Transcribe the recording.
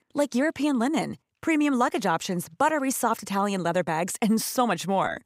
like European linen, premium luggage options, buttery soft Italian leather bags, and so much more.